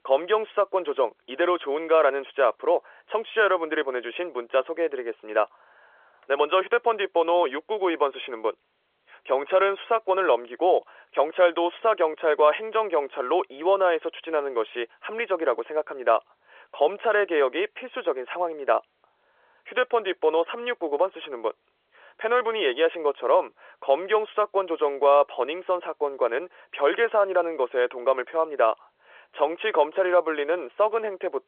검경 수사권 조정 이대로 좋은가?라는 주제 앞으로 청취자 여러분들이 보내주신 문자 소개해드리겠습니다. 네, 먼저 휴대폰 뒷번호 6 9 9 2번쓰시는 분. 경찰은 수사권을 넘기고 경찰도 수사 경찰과 행정 경찰로 이원화해서 추진하는 것이 합리적이라고 생각합니다. 검찰의 개혁이 필수적인 상황입니다. 휴대폰 뒷번호 3699번 쓰시는 분. 패널분이 얘기하신 것처럼 검경 수사권 조정과 버닝썬 사건과는 별개 사안이라는 것에 동감을 표합니다. 정치 검찰이라 불리는 썩은